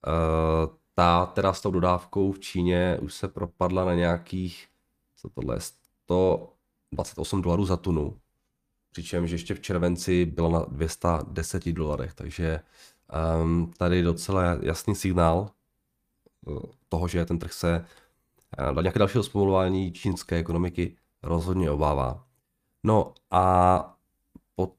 Ta teda s tou dodávkou v Číně už se propadla na nějakých, co tohle, 128 dolarů za tunu. Přičemž ještě v červenci byla na 210 dolarech, takže um, tady docela jasný signál toho, že ten trh se uh, do nějaké dalšího zpomalování čínské ekonomiky rozhodně obává. No a po